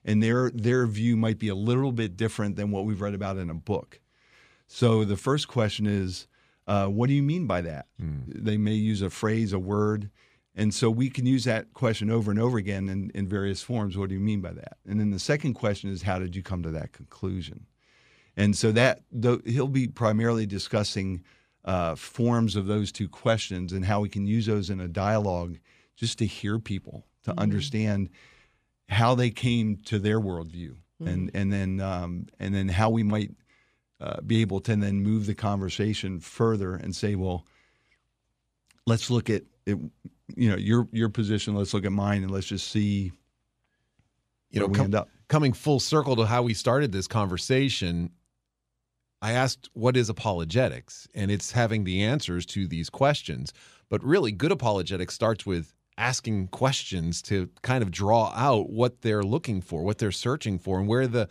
And their their view might be a little bit different than what we've read about in a book. So the first question is, uh, what do you mean by that? Mm. They may use a phrase, a word, and so we can use that question over and over again in, in various forms. What do you mean by that? And then the second question is, how did you come to that conclusion? And so that though, he'll be primarily discussing uh, forms of those two questions and how we can use those in a dialogue, just to hear people to mm-hmm. understand how they came to their worldview mm-hmm. and and then um, and then how we might uh, be able to then move the conversation further and say well let's look at it, you know your your position let's look at mine and let's just see you know com- up. coming full circle to how we started this conversation i asked what is apologetics and it's having the answers to these questions but really good apologetics starts with asking questions to kind of draw out what they're looking for what they're searching for and where the